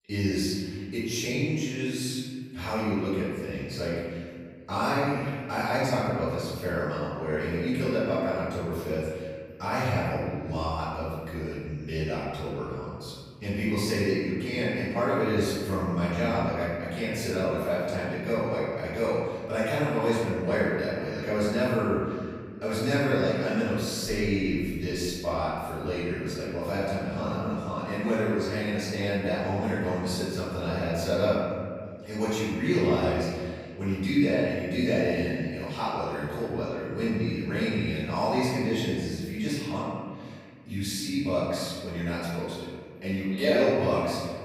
is it changes how you look at things. Like I I, I talk about this a fair amount where you know you killed that buck on October fifth. I have a lot of good mid October hunts and people uh-huh. say that you can't and part of it is from my job like i, I can't sit out if i have time to go I, I go but i kind of always been wired that way like i was never i was never like i'm gonna save this spot for later it was like well if i have time to hunt i'm gonna hunt and whether it was hanging a stand that moment or going to sit something i had set up and what you realize when you do that and you do that in you know hot weather and cold weather and windy and rainy and all these conditions is if you just hunt you see bucks when you're not supposed to and you kill yeah. bucks